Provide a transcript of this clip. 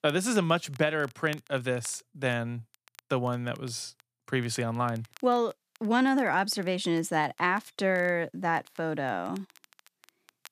Oh, this is a much better print of this than the one that was previously online. Well, one other observation is that after that photo,